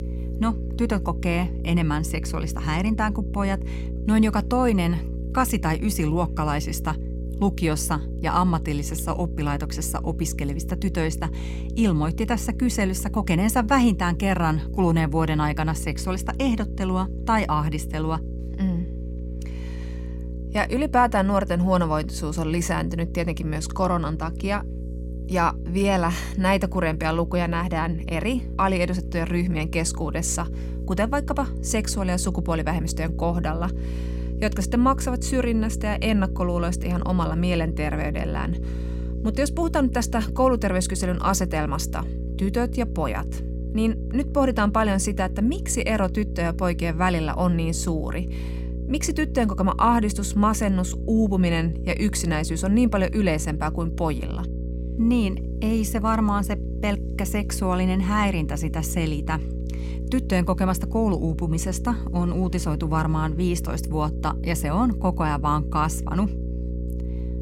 No, tytöt kokee enemmän seksuaalista häirintää kuin pojat. Noin joka toinen... Kasi- 8- tai luokkalaisista lukiossa ja ammatillisessa oppilaitoksessa opiskelevista tytöistä ilmoitti tässä kyselyssä kokeneensa vähintään kerran kuluneen vuoden aikana seksuaalista ehdottelua tai ahdistelua. Mm. Ja ylipäätään nuorten huonovointisuus on lisääntynyt tietenkin myös koronan takia ja vielä näitä kurempia lukuja nähdään eri aliedustettujen ryhmien keskuudessa, kuten vaikkapa seksuaali- ja sukupuolivähemmistöjen kohdalla jotka sitten maksavat syrjinnästä ja ennakkoluuloista ihan omalla mielenterveydellään. Mutta jos puhutaan nyt tästä kouluterveyskyselyn asetelmasta, tytöt ja pojat, niin nyt pohditaan paljon sitä, että miksi ero tyttöjen ja poikien välillä on niin suuri. Miksi tyttöjen kokema ahdistus, masennus, uupuminen ja yksinäisyys on niin paljon yleisempää kuin pojilla? Niin, ei se varmaan se pelkkä seksuaalinen häirintä sitä selitä. Tyttöjen kokemasta kouluuupumisesta on uutisoitu varmaan 15 vuotta, ja se on koko ajan vaan kasvanut.